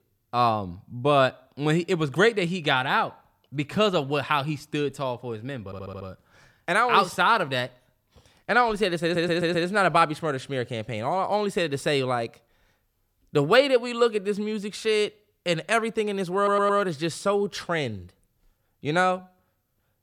Um, but when he, it was great that he got out because of what how he stood tall for his men, but and I was outside of that, and I only said it to say this is not a Bobby Smarter smear campaign. I only said it to say like the way that we look at this music shit and everything in this world is just so trend, you know.